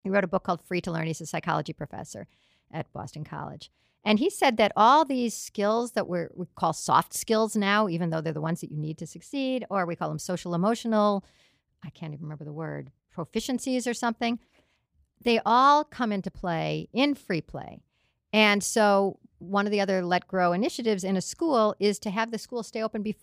he wrote a book called free to learn he's a psychology professor at boston college and he said that all these skills that we're, we call soft skills now even though they're the ones that you need to succeed or we call them social emotional i can't even remember the word proficiencies or something they all come into play in free play and so one of the other let grow initiatives in a school is to have the school stay open